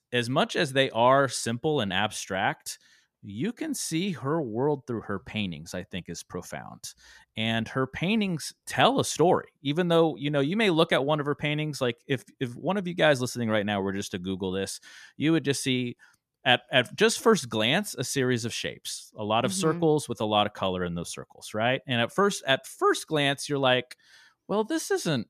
as much as they are simple and abstract you can see her world through her paintings, I think is profound. And her paintings tell a story. Even though, you know, you may look at one of her paintings like if if one of you guys listening right now were just to google this, you would just see at at just first glance a series of shapes, a lot of mm-hmm. circles with a lot of color in those circles, right? And at first at first glance you're like, well, this isn't